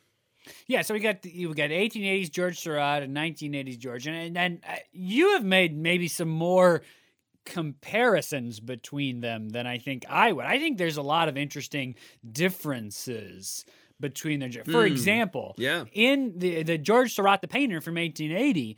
Yeah. So we got you. got 1880s. George Sorot and 1980s. George, and then you have made maybe some more comparisons between them than I think I would. I think there's a lot of interesting differences between the... for mm. example, yeah. in the the George Surratt the painter from